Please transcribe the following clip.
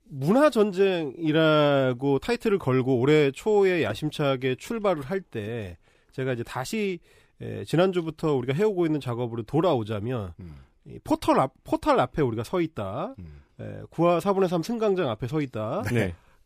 문화전쟁이라고 타이틀을 걸고 올해 초에 야심차게 출발을 할 때, 제가 이제 다시, 예, 지난주부터 우리가 해오고 있는 작업으로 돌아오자면, 음. 이 포털 앞, 포털 앞에 우리가 서 있다. 구화 음. 예, 4분의 3 승강장 앞에 서 있다. 네. 네.